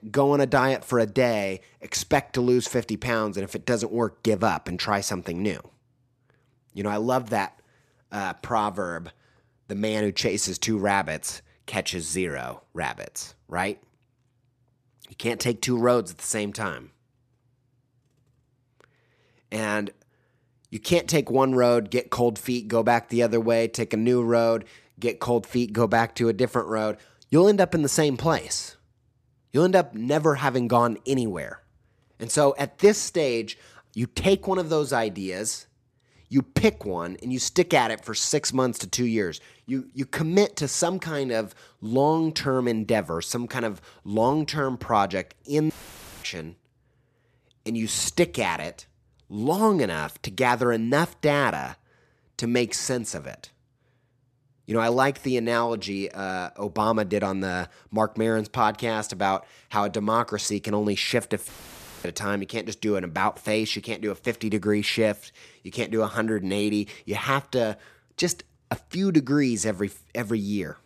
go on a diet for a day, expect to lose 50 pounds, and if it doesn't work, give up and try something new. You know, I love that uh, proverb the man who chases two rabbits catches zero rabbits, right? You can't take two roads at the same time. And you can't take one road, get cold feet, go back the other way, take a new road, get cold feet, go back to a different road. You'll end up in the same place. You'll end up never having gone anywhere. And so at this stage, you take one of those ideas, you pick one, and you stick at it for six months to two years. You, you commit to some kind of long term endeavor, some kind of long term project in this direction, and you stick at it long enough to gather enough data to make sense of it. You know, I like the analogy uh, Obama did on the Mark Marin's podcast about how a democracy can only shift a few at a time. You can't just do an about face. You can't do a 50 degree shift. You can't do 180. You have to just a few degrees every, every year,